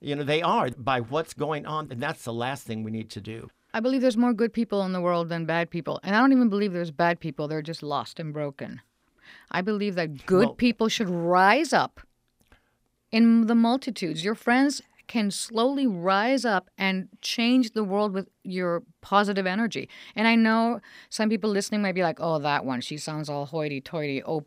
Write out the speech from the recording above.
you know, they are by what's going on, and that's the last thing we need to do. I believe there's more good people in the world than bad people, and I don't even believe there's bad people, they're just lost and broken. I believe that good well, people should rise up in the multitudes. Your friends can slowly rise up and change the world with your positive energy. And I know some people listening might be like, oh, that one. She sounds all hoity, toity,